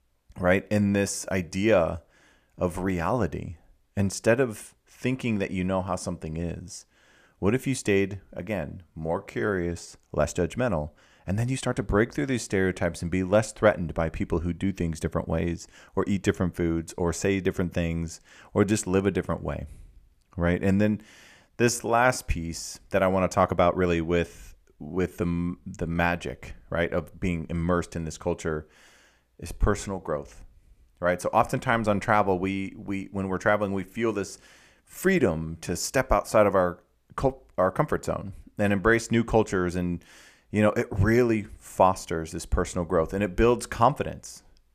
right in this idea of reality instead of thinking that you know how something is what if you stayed again more curious less judgmental and then you start to break through these stereotypes and be less threatened by people who do things different ways or eat different foods or say different things or just live a different way right and then this last piece that i want to talk about really with with the, the magic right of being immersed in this culture is personal growth right so oftentimes on travel we we when we're traveling we feel this freedom to step outside of our our comfort zone and embrace new cultures and you know it really fosters this personal growth and it builds confidence